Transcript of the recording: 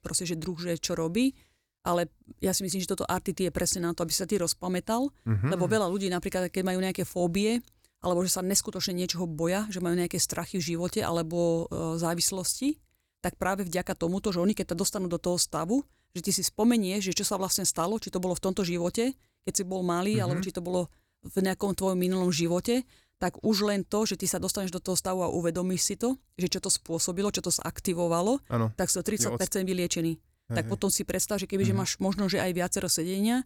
proste, že druh, že čo robí. Ale ja si myslím, že toto artity je presne na to, aby sa ti rozpamätal, mm-hmm. lebo veľa ľudí napríklad keď majú nejaké fóbie, alebo že sa neskutočne niečo boja, že majú nejaké strachy v živote alebo závislosti, tak práve vďaka tomuto, že oni keď to dostanú do toho stavu, že ti si spomenieš, že čo sa vlastne stalo, či to bolo v tomto živote. Keď si bol malý, uh-huh. alebo či to bolo v nejakom tvojom minulom živote, tak už len to, že ty sa dostaneš do toho stavu a uvedomíš si to, že čo to spôsobilo, čo to aktivovalo, tak to 30% vyliečený. Uh-huh. Tak potom si predstav, že kebyže uh-huh. máš možno, že aj viacero sedenia,